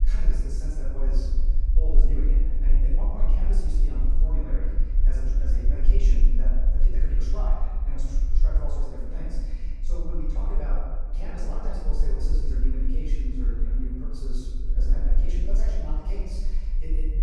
kind of this, this sense that what is old is new again. I mean, at one point, cannabis used to be on the formulary as a as a medication that that, that could be prescribed, and it was pres- prescribed for all sorts of different things. So, when we talk about cannabis a lot of times people will say well this is these are new indications or you know new purposes as a med- medication but that's actually not the case it it